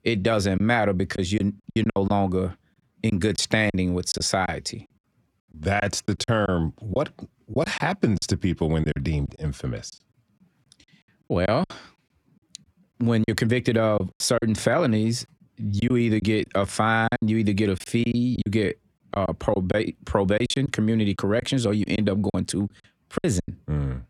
it doesn't matter because you you're no longer in good standing with society. That's the term. What? What happens to people when they're deemed infamous? Well, when you're convicted of certain felonies, you either get a fine, you either get a fee, you get uh, probate, probation, community corrections, or you end up going to prison. Mm.